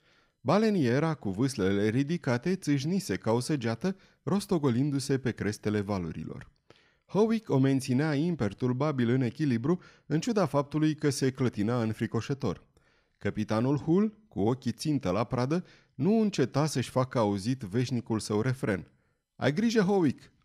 Baleniera cu vâslele ridicate țâșnise ca o săgeată rostogolindu-se pe crestele valurilor. Howick o menținea imperturbabil în echilibru în ciuda faptului că se clătina în fricoșător. Capitanul Hull, cu ochii țintă la pradă, nu înceta să-și facă auzit veșnicul său refren. Ai grijă, Howick!